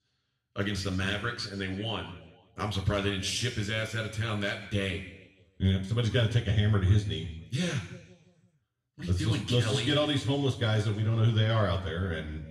against the Mavericks, and they won. I'm surprised they didn't ship his ass out of town that day. Yeah, somebody's got to take a hammer to his knee. Yeah. What are you let's, doing, just, Kelly? let's just get all these homeless guys that we don't know who they are out there, and